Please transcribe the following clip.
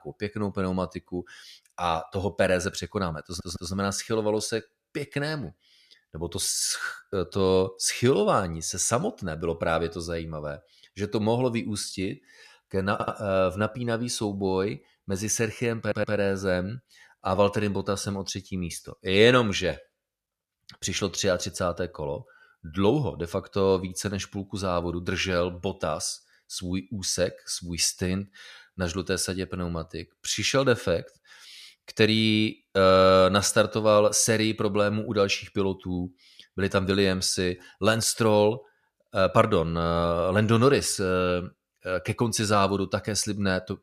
pěknou pneumatiku a toho pereze překonáme. To znamená, schylovalo se k pěknému nebo to to schilování se samotné bylo právě to zajímavé, že to mohlo vyústit na, v napínavý souboj mezi Serchiem Perezem a Valterem Botasem o třetí místo. Jenomže přišlo 33. Tři kolo, dlouho de facto více než půlku závodu držel Botas svůj úsek, svůj stint na žluté sadě pneumatik. Přišel defekt, který nastartoval sérii problémů u dalších pilotů byli tam Williamsy, Lance Stroll, pardon, Lando Norris ke konci závodu také slibné, to